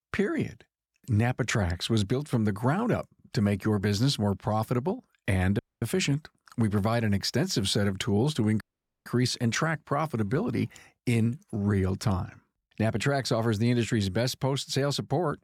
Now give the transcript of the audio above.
period. NapaTrax was built from the ground up to make your business more profitable and efficient. We provide an extensive set of tools to increase and track profitability in real time. NapaTrax offers the industry's best post sale support,